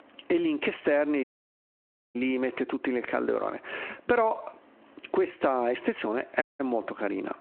e link esterni, li mette tutti nel calderone. Però questa estensione è molto carina.